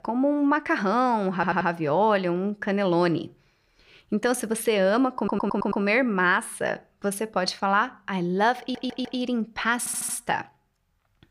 como um macarrão, um ravioli, um canelone. Então, se você ama comer massa, você pode falar I love eating pasta.